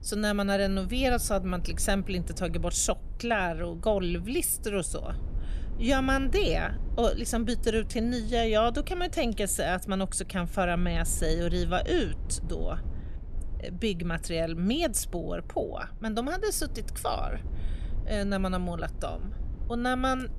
Så när man har renoverat så hade man till exempel inte tagit bort socklar och golvlister. och så. Gör man det, och liksom byter ut till nya, ja, då kan man ju tänka sig att man också kan föra med sig och riva ut då byggmaterial med spår på. Men de hade suttit kvar uh, när man har målat dem. Och när man